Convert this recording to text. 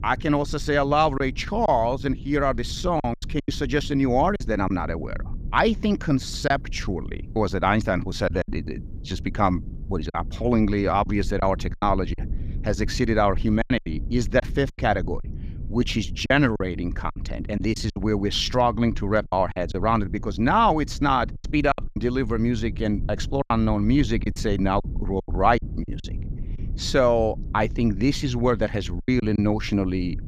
I can also say I love Ray Charles, and here are the songs. Can you suggest a new artist that I'm not aware of? I think conceptually, was it Einstein who said that it, it just become what is it, appallingly obvious that our technology has exceeded our humanity, is the fifth category, which is generating content. And this is where we're struggling to wrap our heads around it, because now it's not speed up and deliver music and explore unknown music. It's a now grow right music. So I think this is where that has really notionally,